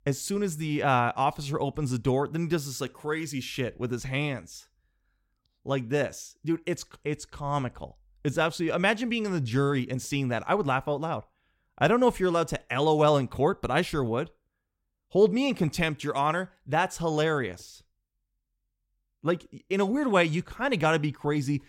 as soon as the uh, officer opens the door, then he does this like crazy shit with his hands, like this, dude. It's it's comical. It's absolutely, imagine being in the jury and seeing that. I would laugh out loud. I don't know if you're allowed to LOL in court, but I sure would. Hold me in contempt, Your Honor. That's hilarious. Like, in a weird way, you kind of got to be crazy